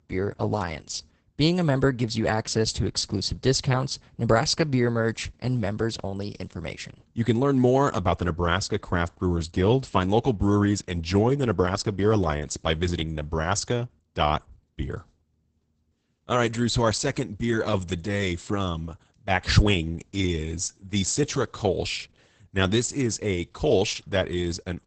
Beer Alliance. Being a member gives you access to exclusive discounts, Nebraska beer merch, and members only information. You can learn more about the Nebraska Craft Brewers Guild, find local breweries, and join the Nebraska Beer Alliance by visiting nebraska.beer. All right, Drew. So, our second beer of the day from Back is the Citra Kolsch. Now, this is a Kolsch that is an